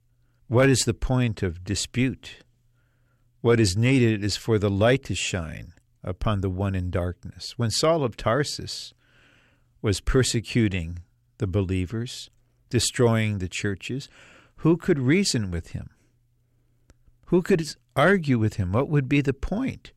What is the point of dispute? What is needed is for the light to shine upon the one in darkness. When Saul of Tarsus was persecuting the believers, destroying the churches, who could reason with him? Who could argue with him? What would be the point?